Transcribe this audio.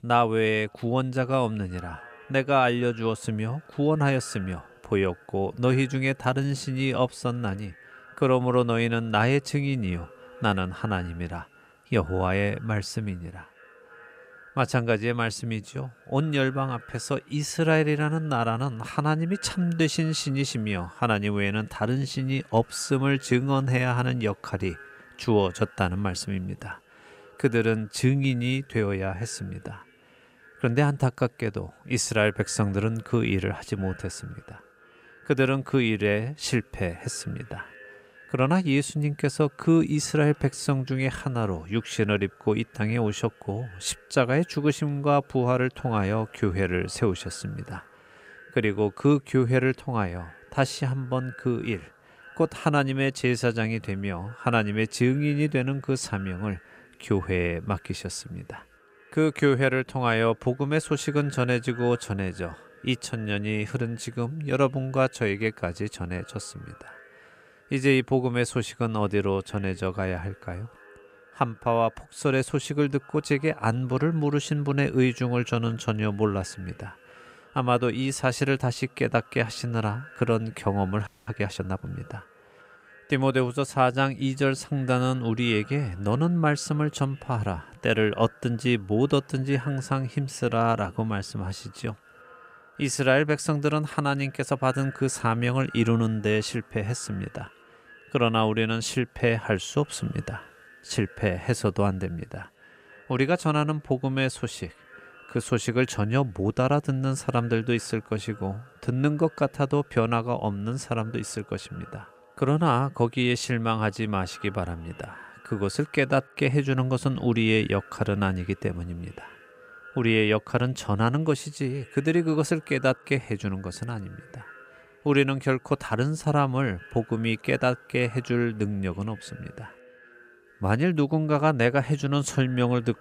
나 외에 구원자가 없느니라 내가 알려 주었으며 구원하였으며 보였고 너희 중에 다른 신이 없었나니 그러므로 너희는 나의 증인이요 나는 하나님이라 여호와의 말씀이니라. 마찬가지의 말씀이지요. 온 열방 앞에서 이스라엘이라는 나라는 하나님이 참되신 신이시며, 하나님 외에는 다른 신이 없음을 증언해야 하는 역할이 주어졌다는 말씀입니다. 그들은 증인이 되어야 했습니다. 그런데 안타깝게도 이스라엘 백성들은 그 일을 하지 못했습니다. 그들은 그 일에 실패했습니다. 그러나 예수님께서 그 이스라엘 백성 중에 하나로 육신을 입고 이 땅에 오셨고 십자가의 죽으심과 부활을 통하여 교회를 세우셨습니다. 그리고 그 교회를 통하여 다시 한번 그 일, 곧 하나님의 제사장이 되며 하나님의 증인이 되는 그 사명을 교회에 맡기셨습니다. 그 교회를 통하여 복음의 소식은 전해지고 전해져 2000년이 흐른 지금 여러분과 저에게까지 전해졌습니다. 이제 이 복음의 소식은 어디로 전해져 가야 할까요? 한파와 폭설의 소식을 듣고 제게 안부를 물으신 분의 의중을 저는 전혀 몰랐습니다. 아마도 이 사실을 다시 깨닫게 하시느라 그런 경험을 하게 하셨나 봅니다. 디모데우서 4장 2절 상단은 우리에게 너는 말씀을 전파하라 때를 얻든지 못 얻든지 항상 힘쓰라 라고 말씀하시죠. 이스라엘 백성들은 하나님께서 받은 그 사명을 이루는데 실패했습니다. 그러나 우리는 실패할 수 없습니다. 실패해서도 안 됩니다. 우리가 전하는 복음의 소식, 그 소식을 전혀 못 알아듣는 사람들도 있을 것이고 듣는 것 같아도 변화가 없는 사람도 있을 것입니다. 그러나 거기에 실망하지 마시기 바랍니다. 그것을 깨닫게 해주는 것은 우리의 역할은 아니기 때문입니다. 우리의 역할은 전하는 것이지 그들이 그것을 깨닫게 해주는 것은 아닙니다. 우리는 결코 다른 사람을 복음이 깨닫게 해줄 능력은 없습니다. 만일 누군가가 내가 해주는 설명을